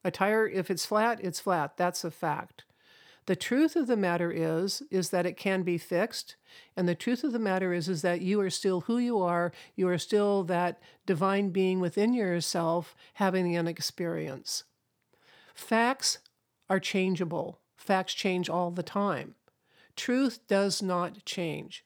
A tire, if it's flat, it's flat. That's a fact. The truth of the matter is is that it can be fixed, and the truth of the matter is is that you are still who you are. You are still that divine being within yourself, having an experience. Facts are changeable. Facts change all the time. Truth does not change.